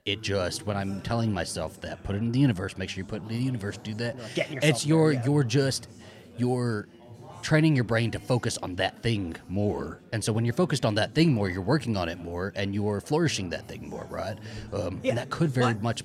it just, when I'm telling myself that, put it in the universe, make sure you put it in the universe, do that. Like, getting yourself it's there, your, yeah. you're just, your. Training your brain to focus on that thing more. And so when you're focused on that thing more, you're working on it more and you're flourishing that thing more, right? Um, yeah. And that could very uh, much